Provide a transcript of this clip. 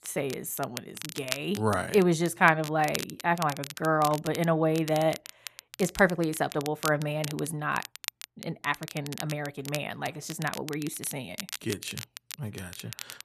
say is someone is gay, right? It was just kind of like acting like a girl, but in a way that is perfectly acceptable for a man who is not an African American man, like it's just not what we're used to seeing. Getcha, I gotcha.